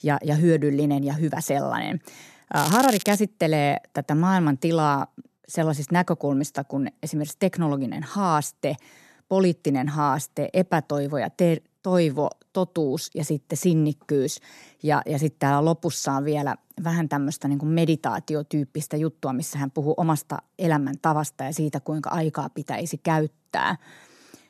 ja, ja hyödyllinen ja hyvä sellainen. Harari käsittelee tätä maailman tilaa sellaisista näkökulmista kuin esimerkiksi teknologinen haaste, Poliittinen haaste, epätoivo ja ter- toivo, totuus ja sitten sinnikkyys. Ja, ja sitten täällä lopussa on vielä vähän tämmöistä niin meditaatiotyyppistä juttua, missä hän puhuu omasta elämäntavasta ja siitä, kuinka aikaa pitäisi käyttää.